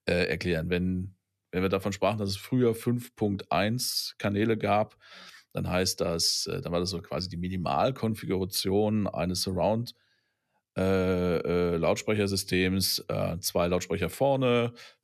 erklären. Wenn, wenn wir davon sprachen, dass es früher 5.1 Kanäle gab, dann heißt das, äh, dann war das so quasi die Minimalkonfiguration eines surround äh, äh, Lautsprechersystems, äh, zwei Lautsprecher vorne,